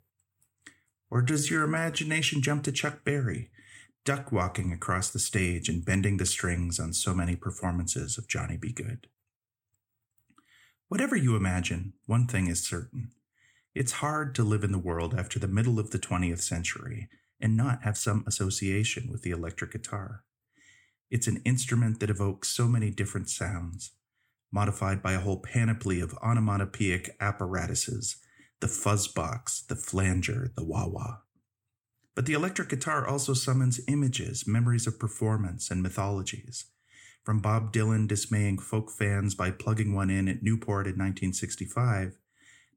Or does your imagination jump to Chuck Berry? Duck walking across the stage and bending the strings on so many performances of Johnny Be Good. Whatever you imagine, one thing is certain. It's hard to live in the world after the middle of the 20th century and not have some association with the electric guitar. It's an instrument that evokes so many different sounds, modified by a whole panoply of onomatopoeic apparatuses, the fuzz box, the flanger, the wah-wah. But the electric guitar also summons images, memories of performance and mythologies. From Bob Dylan dismaying folk fans by plugging one in at Newport in 1965